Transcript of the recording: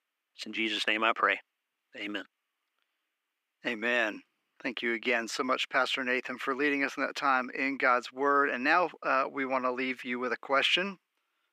in Jesus' name I pray. Amen. Amen. Thank you again so much, Pastor Nathan, for leading us in that time in God's Word. And now uh, we want to leave you with a question